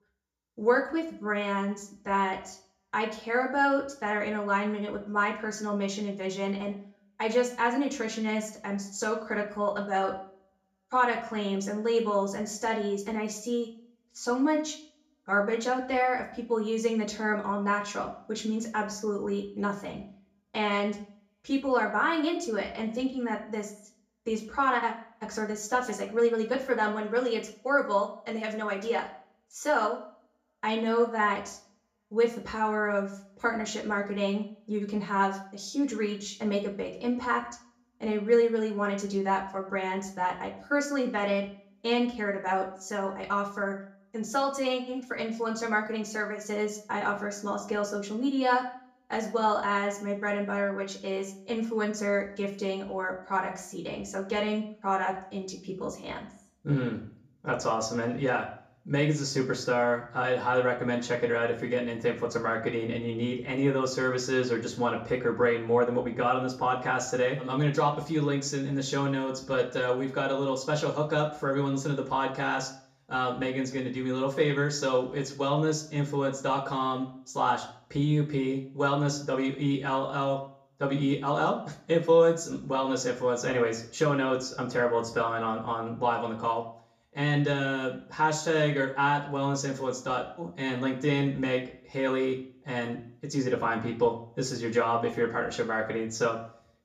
work with brands that. I care about that are in alignment with my personal mission and vision and I just as a nutritionist I'm so critical about product claims and labels and studies and I see so much garbage out there of people using the term all natural which means absolutely nothing and people are buying into it and thinking that this these products or this stuff is like really really good for them when really it's horrible and they have no idea so I know that with the power of partnership marketing, you can have a huge reach and make a big impact. And I really, really wanted to do that for brands that I personally vetted and cared about. So I offer consulting for influencer marketing services. I offer small scale social media, as well as my bread and butter, which is influencer gifting or product seeding. So getting product into people's hands. Mm-hmm. That's awesome. And yeah. Megan's a superstar. I highly recommend checking her out if you're getting into influencer marketing and you need any of those services or just want to pick her brain more than what we got on this podcast today. I'm going to drop a few links in, in the show notes, but uh, we've got a little special hookup for everyone listening to the podcast. Uh, Megan's going to do me a little favor. So it's wellnessinfluence.com slash P-U-P, wellness, W-E-L-L, W-E-L-L, influence, wellness, influence. Anyways, show notes. I'm terrible at spelling on on live on the call. And uh, hashtag or at wellnessinfluence. and LinkedIn, Meg Haley, and it's easy to find people. This is your job if you're a partnership marketing. So